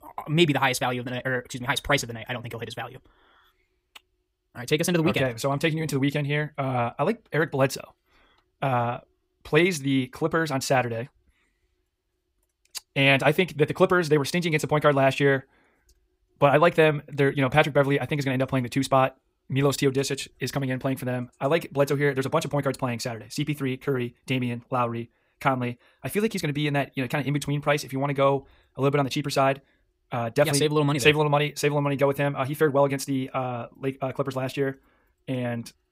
maybe the highest value of the night or excuse me, highest price of the night. I don't think he'll hit his value all right take us into the weekend okay so i'm taking you into the weekend here uh i like eric bledsoe uh plays the clippers on saturday and i think that the clippers they were stingy against the point guard last year but i like them they're you know patrick beverly i think is going to end up playing the two spot Milos Tiodisic is coming in playing for them. I like Bledsoe here. There's a bunch of point guards playing Saturday. CP3, Curry, Damian, Lowry, Conley. I feel like he's going to be in that you know kind of in between price if you want to go a little bit on the cheaper side. Uh, definitely yeah, save a little money. there. Save a little money. Save a little money. Go with him. Uh, he fared well against the uh, Lake uh, Clippers last year, and